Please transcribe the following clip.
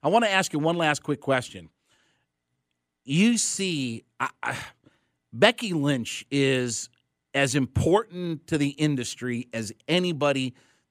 I want to ask you one last quick question. You see, I. I Becky Lynch is as important to the industry as anybody